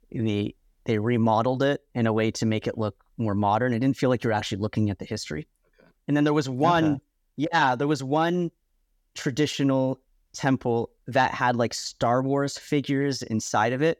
they, they remodeled it in a way to make it look more modern. It didn't feel like you're actually looking at the history. Okay. And then there was one uh-huh. yeah there was one traditional temple that had like Star Wars figures inside of it.